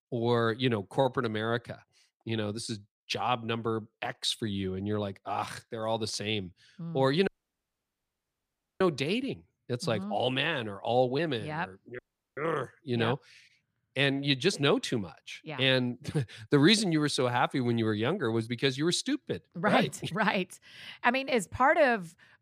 Or, you know, corporate America, you know, this is job number X for you. And you're like, ah, they're all the same. Mm. Or you know, dating. It's mm-hmm. like all men or all women. Yep. Or, you yep. know. And you just know too much. Yeah. And the reason you were so happy when you were younger was because you were stupid. Right, right, right. I mean, as part of